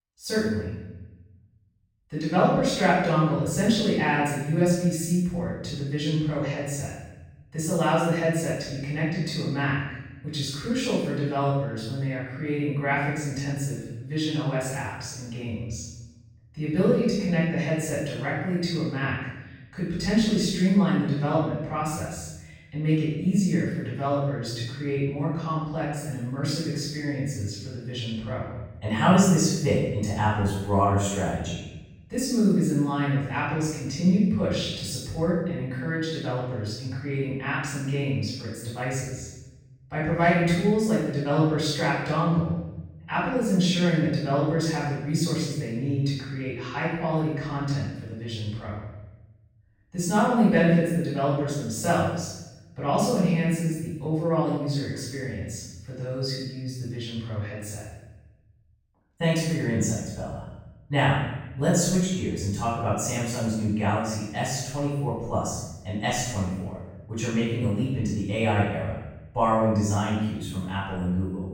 Certainly. The Developer Strap dongle essentially adds a USB C port to the Vision Pro headset. This allows the headset to be connected to a Mac, which is crucial for developers when they are creating graphics intensive Vision OS apps and games. The ability to connect the headset directly to a Mac. Could potentially streamline the development process and make it easier for developers to create more complex and immersive experiences for the Vision Pro. And how does this fit into Apple's broader strategy? This move is in line with Apple's continued push to support and encourage developers in creating apps and games for its devices. By providing tools like the Developer Strap dongle, Apple is ensuring that developers have the resources they need to create high quality content for the Vision Pro this not only benefits the developers themselves but also enhances the overall user experience for those who use the vision pro headset thanks for your insights bella now let's switch gears and talk about samsung's new galaxy s24 plus and s24 which are making a leap into the ai era borrowing design cues from apple and google